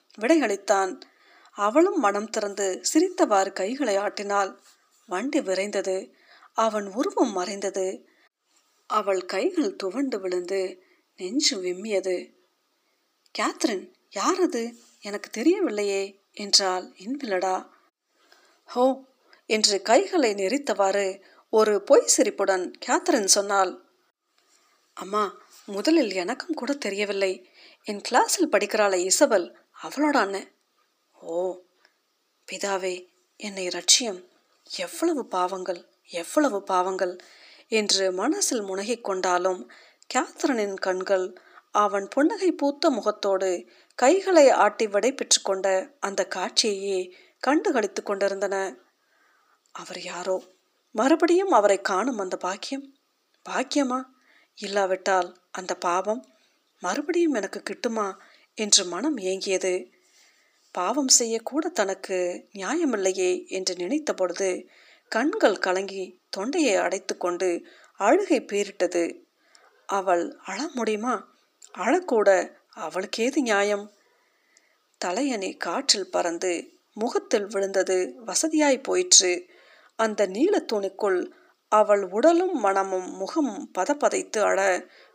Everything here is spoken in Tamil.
விடையளித்தான் அவளும் மனம் திறந்து சிரித்தவாறு கைகளை ஆட்டினாள் வண்டி விரைந்தது அவன் உருவம் மறைந்தது அவள் கைகள் துவண்டு விழுந்து நெஞ்சு விம்மியது கேத்ரின் யார் அது எனக்கு தெரியவில்லையே என்றால் இன்பிலடா ஹோ என்று கைகளை நெறித்தவாறு ஒரு பொய் சிரிப்புடன் கேத்தரின் சொன்னாள் அம்மா முதலில் எனக்கும் கூட தெரியவில்லை என் கிளாஸில் படிக்கிறாள் இசபல் அவளோடான ஓ பிதாவே என்னை ரட்சியம் எவ்வளவு பாவங்கள் எவ்வளவு பாவங்கள் என்று மனசில் முனகிக்கொண்டாலும் கேத்தரனின் கண்கள் அவன் புன்னகை பூத்த முகத்தோடு கைகளை ஆட்டி விடை பெற்றுக் கொண்ட அந்த காட்சியையே கண்டு கண்டுகளித்து கொண்டிருந்தன அவர் யாரோ மறுபடியும் அவரை காணும் அந்த பாக்கியம் பாக்கியமா இல்லாவிட்டால் அந்த பாவம் மறுபடியும் எனக்கு கிட்டுமா என்று மனம் ஏங்கியது பாவம் செய்யக்கூட தனக்கு நியாயமில்லையே என்று நினைத்த பொழுது கண்கள் கலங்கி தொண்டையை அடைத்துக்கொண்டு கொண்டு அழுகை பேரிட்டது அவள் அழ முடியுமா அழக்கூட அவளுக்கு நியாயம் தலையணி காற்றில் பறந்து முகத்தில் விழுந்தது வசதியாய் போயிற்று அந்த நீள அவள் உடலும் மனமும் முகமும் பத பதைத்து அட